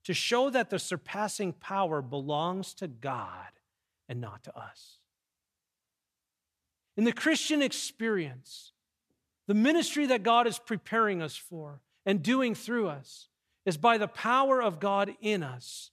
to show that the surpassing power belongs to God and not to us. In the Christian experience, the ministry that God is preparing us for and doing through us is by the power of God in us,